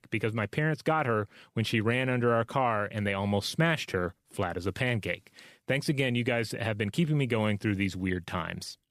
because my parents got her when she ran under our car, and they almost smashed her flat as a pancake. Thanks again. You guys have been keeping me going through these weird times.